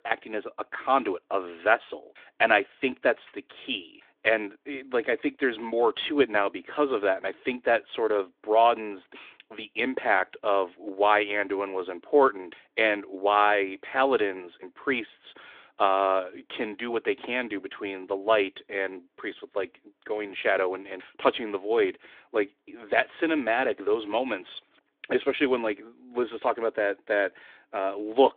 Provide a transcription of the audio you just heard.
acting as a conduit a vessel and i think that's the key and it, like I think there's more to it now because of that, and I think that sort of broadens the impact of why Anduin was important and why paladins and priests uh, can do what they can do between the light and priests with like going shadow and and touching the void, like that cinematic, those moments, especially when like Liz is talking about that that uh,